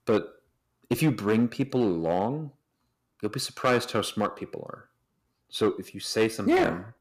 but if you bring people along, you'll be surprised how smart people are. So if you say something, yeah.